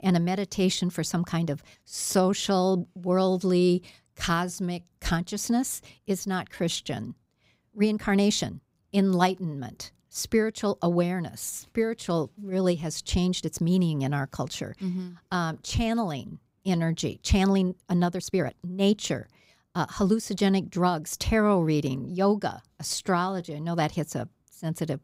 and a meditation for some kind of social worldly cosmic consciousness is not christian reincarnation enlightenment spiritual awareness spiritual really has changed its meaning in our culture mm-hmm. uh, channeling energy channeling another spirit nature uh, hallucinogenic drugs tarot reading yoga astrology i know that hits a Sensitive